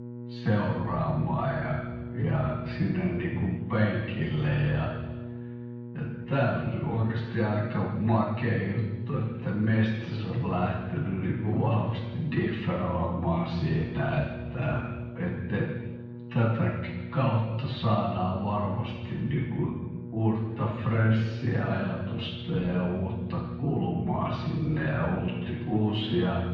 seuraamaan ja, ja sinne niin kuin penkille ja, ja Tämä on oikeasti aika makea juttu, että Mestis on lähtenyt niin kuin vahvasti differoimaan siinä, että, että ne... Tätäkin kautta saadaan varmasti uutta fressiä ajatusta ja uutta kulmaa sinne ja uusia